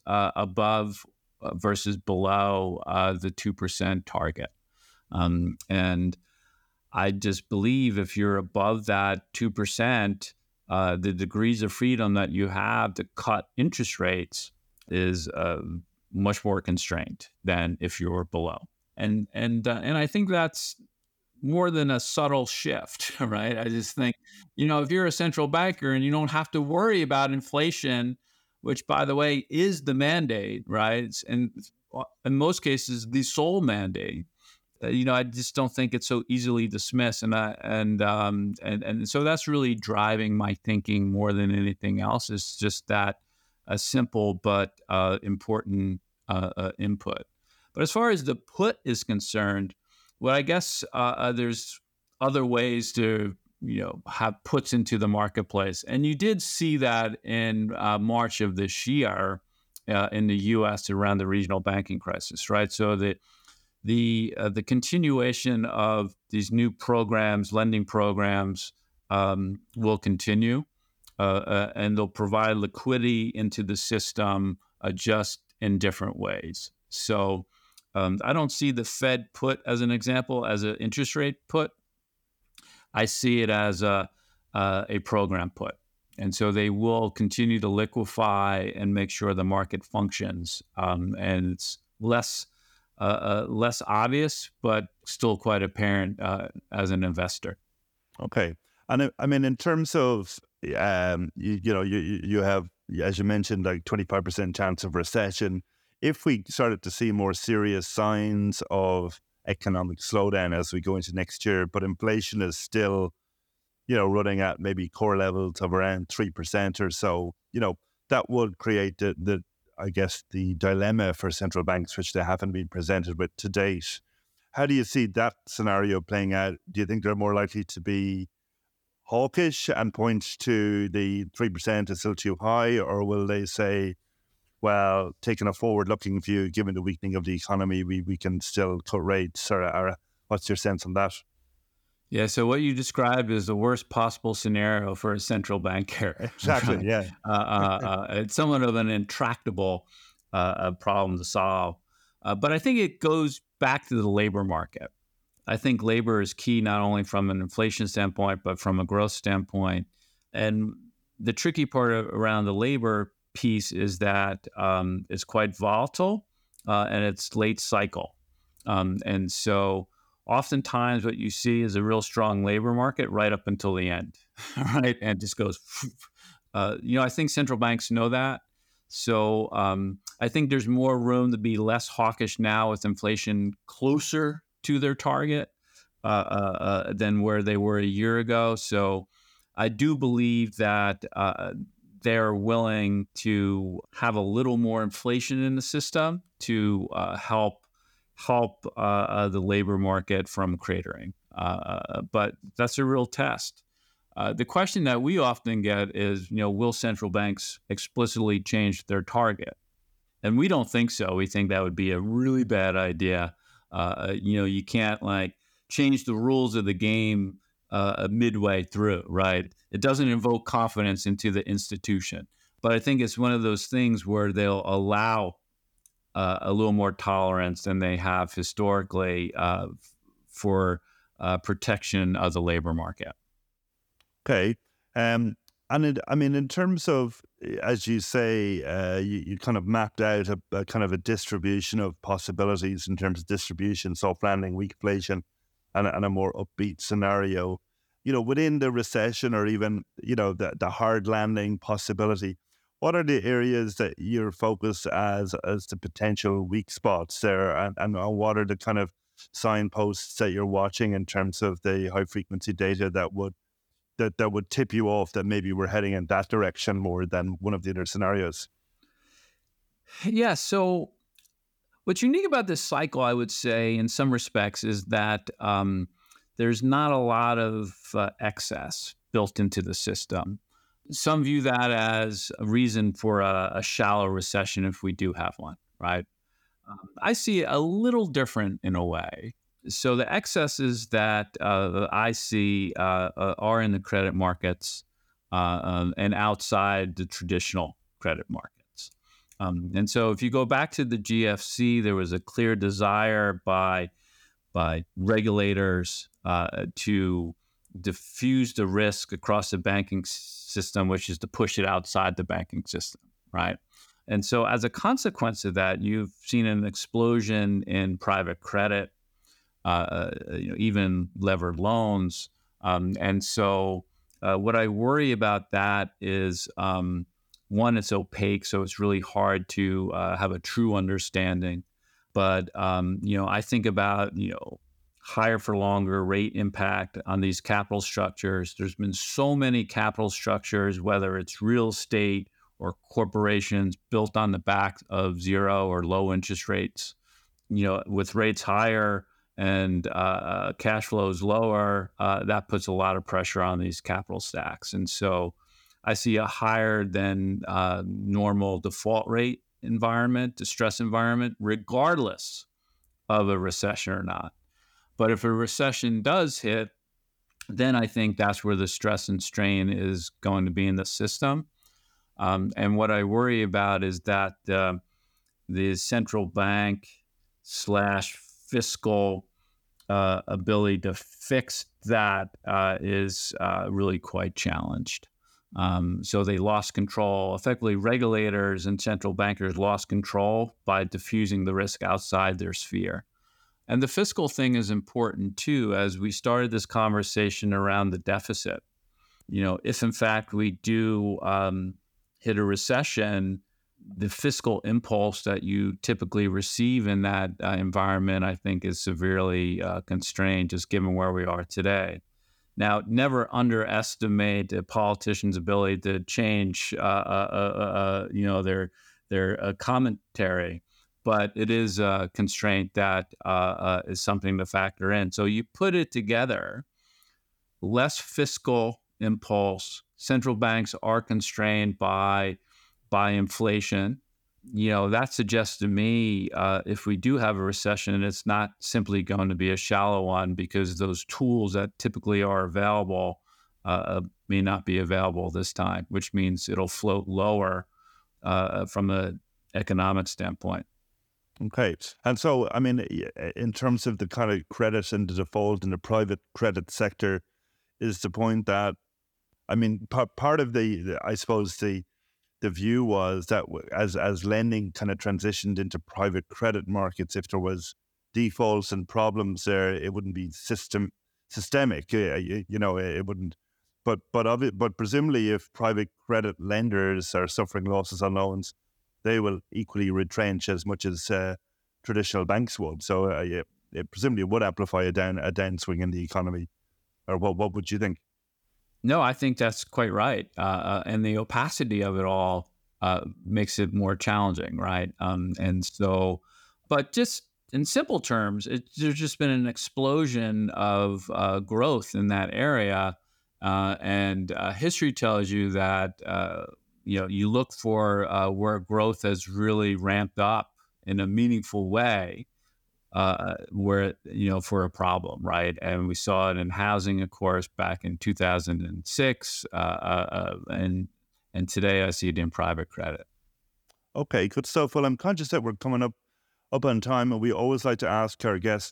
uh, above versus below uh, the 2% target. Um, and I just believe if you're above that 2%, uh, the degrees of freedom that you have to cut interest rates is uh, much more constrained than if you're below, and and uh, and I think that's more than a subtle shift, right? I just think, you know, if you're a central banker and you don't have to worry about inflation, which by the way is the mandate, right? And in most cases, the sole mandate you know, I just don't think it's so easily dismissed. and I, and um, and and so that's really driving my thinking more than anything else. is just that a uh, simple but uh, important uh, uh, input. But as far as the put is concerned, well I guess uh, uh, there's other ways to you know have puts into the marketplace. And you did see that in uh, March of this year uh, in the u s. around the regional banking crisis, right? So that, the uh, the continuation of these new programs, lending programs, um, will continue uh, uh, and they'll provide liquidity into the system uh, just in different ways. So um, I don't see the Fed put as an example as an interest rate put. I see it as a, uh, a program put. And so they will continue to liquefy and make sure the market functions um, and it's less. Uh, uh, less obvious, but still quite apparent uh, as an investor. Okay. And I, I mean, in terms of, um, you, you know, you, you have, as you mentioned, like 25% chance of recession. If we started to see more serious signs of economic slowdown as we go into next year, but inflation is still, you know, running at maybe core levels of around 3% or so, you know, that would create the, the I guess, the dilemma for central banks, which they haven't been presented with to date. How do you see that scenario playing out? Do you think they're more likely to be hawkish and point to the 3% is still too high? Or will they say, well, taking a forward looking view, given the weakening of the economy, we, we can still cut rates? What's your sense on that? Yeah, so what you described is the worst possible scenario for a central banker. Exactly, right? yeah. uh, uh, uh, it's somewhat of an intractable uh, problem to solve. Uh, but I think it goes back to the labor market. I think labor is key, not only from an inflation standpoint, but from a growth standpoint. And the tricky part of, around the labor piece is that um, it's quite volatile uh, and it's late cycle. Um, and so, Oftentimes, what you see is a real strong labor market right up until the end, right? And it just goes, uh, you know, I think central banks know that. So um, I think there's more room to be less hawkish now with inflation closer to their target uh, uh, than where they were a year ago. So I do believe that uh, they're willing to have a little more inflation in the system to uh, help help uh, uh, the labor market from cratering. Uh, but that's a real test. Uh, the question that we often get is, you know, will central banks explicitly change their target? and we don't think so. we think that would be a really bad idea. Uh, you know, you can't like change the rules of the game uh, midway through, right? it doesn't invoke confidence into the institution. but i think it's one of those things where they'll allow. Uh, a little more tolerance than they have historically uh, for uh, protection of the labor market. Okay. Um, and it, I mean, in terms of, as you say, uh, you, you kind of mapped out a, a kind of a distribution of possibilities in terms of distribution, soft landing, weak inflation, and, and a more upbeat scenario. You know, within the recession or even, you know, the, the hard landing possibility. What are the areas that you're focused as as the potential weak spots there, and, and what are the kind of signposts that you're watching in terms of the high frequency data that would that that would tip you off that maybe we're heading in that direction more than one of the other scenarios? Yeah. So, what's unique about this cycle, I would say, in some respects, is that um, there's not a lot of uh, excess built into the system. Some view that as a reason for a, a shallow recession if we do have one, right? Um, I see it a little different in a way. So, the excesses that uh, I see uh, are in the credit markets uh, and outside the traditional credit markets. Um, and so, if you go back to the GFC, there was a clear desire by by regulators uh, to diffuse the risk across the banking system. System, which is to push it outside the banking system. Right. And so, as a consequence of that, you've seen an explosion in private credit, uh, you know, even levered loans. Um, and so, uh, what I worry about that is um, one, it's opaque. So, it's really hard to uh, have a true understanding. But, um, you know, I think about, you know, higher for longer rate impact on these capital structures there's been so many capital structures whether it's real estate or corporations built on the back of zero or low interest rates you know with rates higher and uh, cash flows lower uh, that puts a lot of pressure on these capital stacks and so i see a higher than uh, normal default rate environment distress environment regardless of a recession or not but if a recession does hit, then I think that's where the stress and strain is going to be in the system. Um, and what I worry about is that uh, the central bank slash fiscal uh, ability to fix that uh, is uh, really quite challenged. Um, so they lost control. Effectively, regulators and central bankers lost control by diffusing the risk outside their sphere. And the fiscal thing is important too. As we started this conversation around the deficit, you know, if in fact we do um, hit a recession, the fiscal impulse that you typically receive in that uh, environment, I think, is severely uh, constrained, just given where we are today. Now, never underestimate a politician's ability to change. Uh, uh, uh, uh, you know, their, their uh, commentary but it is a constraint that uh, uh, is something to factor in. So you put it together, less fiscal impulse, central banks are constrained by, by inflation. You know, that suggests to me, uh, if we do have a recession, it's not simply going to be a shallow one because those tools that typically are available uh, may not be available this time, which means it'll float lower uh, from an economic standpoint. Okay, and so I mean, in terms of the kind of credit and the default in the private credit sector, is the point that I mean, p- part of the, the I suppose the the view was that as as lending kind of transitioned into private credit markets, if there was defaults and problems there, it wouldn't be system systemic. Uh, you, you know, it, it wouldn't. But but obvi- but presumably, if private credit lenders are suffering losses on loans. They will equally retrench as much as uh, traditional banks would. So, uh, uh, presumably it presumably would amplify a, down, a downswing in the economy. Or, what, what would you think? No, I think that's quite right. Uh, uh, and the opacity of it all uh, makes it more challenging, right? Um, and so, but just in simple terms, it, there's just been an explosion of uh, growth in that area. Uh, and uh, history tells you that. Uh, you know, you look for uh, where growth has really ramped up in a meaningful way uh, where, you know, for a problem, right? And we saw it in housing, of course, back in 2006. Uh, uh, and, and today I see it in private credit. Okay, good stuff. Well, I'm conscious that we're coming up, up on time. And we always like to ask our